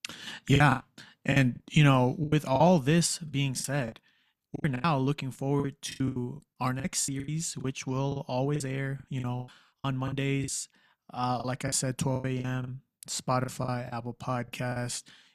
yeah and you know with all this being said we're now looking forward to our next series which will always air you know on mondays uh like i said 12 a.m spotify apple podcast